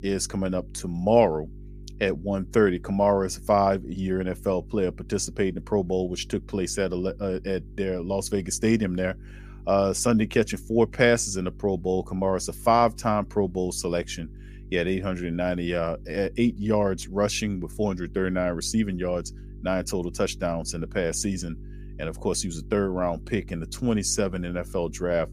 is coming up tomorrow. At one thirty, Kamara is a five-year NFL player, participating in the Pro Bowl, which took place at a, uh, at their Las Vegas Stadium. There, uh, Sunday catching four passes in the Pro Bowl. Kamara is a five-time Pro Bowl selection. He had 890, uh, eight hundred ninety-eight yards rushing with four hundred thirty-nine receiving yards, nine total touchdowns in the past season, and of course, he was a third-round pick in the twenty-seven NFL